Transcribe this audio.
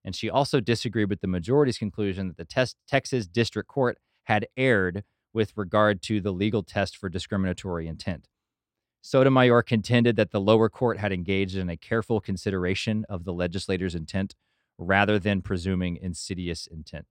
and she also disagreed with the majority's conclusion that the te- Texas District Court had erred with regard to the legal test for discriminatory intent. Sotomayor contended that the lower court had engaged in a careful consideration of the legislator's intent rather than presuming insidious intent